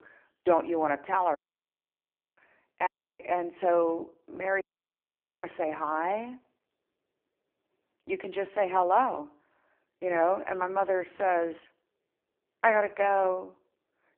Don't you want to tell her?" And and so Mary to say hi? You can just say hello." You know, and my mother says, "I got to go."